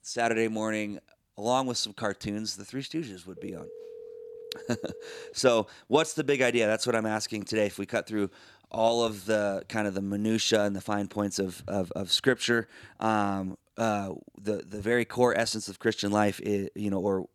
Saturday morning along with some cartoons, the Three Stooges would be on. so what's the big idea that's what I'm asking today if we cut through all of the kind of the minutiae and the fine points of of, of scripture um, uh, the the very core essence of Christian life is you know or